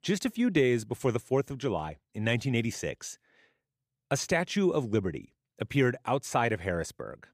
just a few days before the fourth of july in 1986 a statue of liberty appeared outside of harrisburg